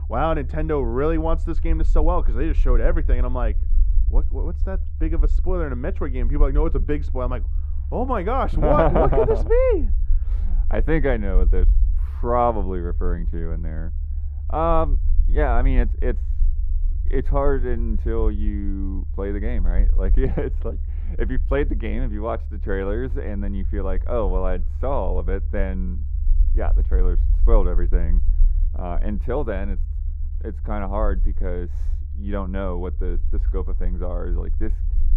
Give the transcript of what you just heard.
wow, Nintendo really wants this game to sell well, because they just showed everything. And I'm like, what, "What? what's that big of a spoiler in a Metroid game? People are like, no, it's a big spoiler. I'm like, oh my gosh, what, what could this be? I think I know what they're probably referring to in there. Um, yeah, I mean, it's it's it's hard until you play the game, right? Like it's like if you've played the game, if you watch the trailers and then you feel like, Oh, well I saw all of it, then yeah, the trailers spoiled everything. Uh, until then it's it's kinda hard because you don't know what the, the scope of things are. It's like this